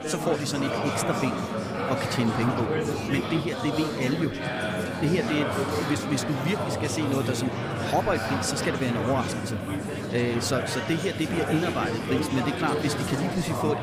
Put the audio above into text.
så får de sådan et ekstra ben, og kan tjene penge på. Men det her, det ved alle jo. Det her, det, er, det hvis, hvis du virkelig skal se noget, der sådan hopper i pris, så skal det være en overraskelse. Så, så det her, det bliver indarbejdet pris, men det er klart, hvis de kan lige pludselig få et